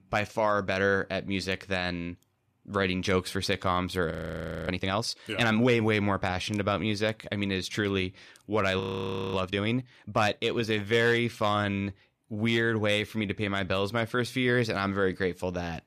by far better at music than writing jokes for sitcoms or anything else. Yeah. And I'm way way more passionate about music. I mean it is truly what I love doing, but it was a very fun weird way for me to pay my bills my first few years and I'm very grateful that